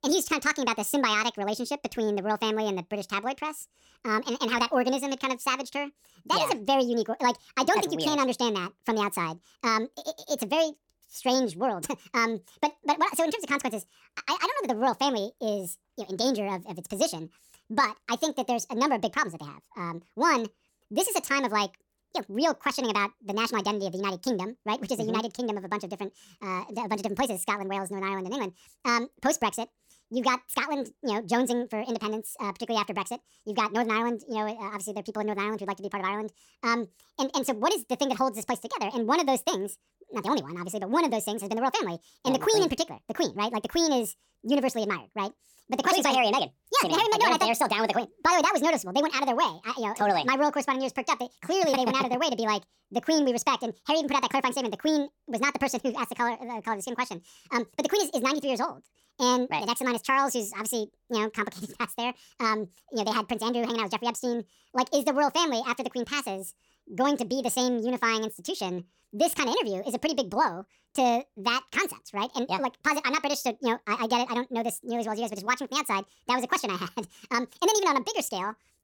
and he was kind of talking about the symbiotic relationship between the royal family and the British tabloid press, um, and and how that organism had kind of savaged her. That yeah. is a very unique. Like I don't That's think you weird. can understand that from the outside. Um, it, it's a very strange world. um, but, but what, so in terms of consequences, I, I don't know that the royal family is you know, in danger of, of its position, but I think that there's a number of big problems that they have. Um, one, this is a time of like, you know real questioning about the national identity of the United Kingdom. Right, which is a mm-hmm. United Kingdom of a bunch of different, uh, a bunch of different places: Scotland, Wales, Northern Ireland, and England. Um, Post Brexit, you've got Scotland, you know, jonesing for independence, uh, particularly after Brexit. You've got Northern Ireland, you know, uh, obviously there are people in Northern Ireland who'd like to be part of Ireland. Um, and, and so, what is the thing that holds this place together? And one of those things not the only one obviously but one of those things has been the royal family and yeah, the, queen the queen in particular the queen right like the queen is universally admired right but the question is by like, harry and meghan yeah the harry men, like, no, they, and i thought they're still down with the queen by the way that was noticeable they went out of their way i you know totally. my royal correspondent years perked up they clearly they went out of their way to be like the queen we respect and harry even put out that clarifying statement the queen was not the person who asked the color the color of the skin question um but the queen is is 93 years old and right. the next in line is charles who's obviously you know complicated past there um you know they had prince andrew hanging out with jeffrey epstein like is the royal family after the queen passes going to be the same unifying institution this kind of interview is a pretty big blow to that concept, right? And yeah. like, posit, I'm not British, so you know, I, I get it. I don't know this nearly as well as you guys, but just watching from the outside, that was a question I had. Um, and then, even on a bigger scale,